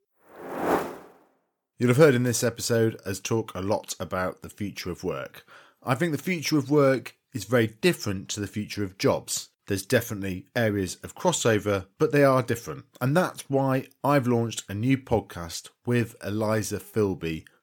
You'll have heard in this episode as talk a lot about the future of work. I think the future of work is very different to the future of jobs. There's definitely areas of crossover, but they are different. And that's why I've launched a new podcast with Eliza Philby